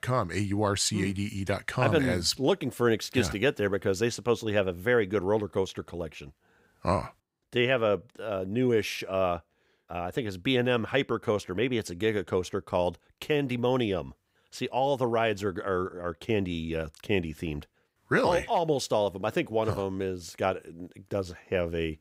aurcade.com ecom I've been as, looking for an excuse yeah. to get there because they supposedly have a very good roller coaster collection. Oh. They have a, a newish uh, uh, I think it's BNM Hypercoaster, maybe it's a Giga Coaster called Candemonium. See all of the rides are are are candy uh, candy themed. Really? A- almost all of them. I think one huh. of them is got does have a